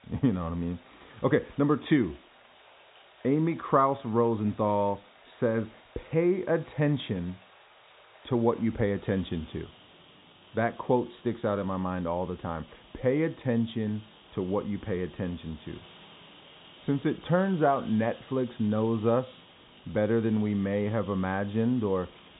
you know what i mean okay number two amy kraus rosenthal says pay attention to what you pay attention to that quote sticks out in my mind all the time pay attention to what you pay attention to. since it turns out netflix knows us better than we may have imagined or